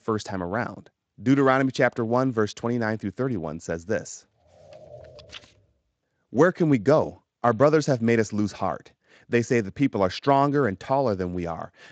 first time around deuteronomy chapter 1 verse 29 through 31 says this where can we go our brothers have made us lose heart they say the people are stronger and taller than we are.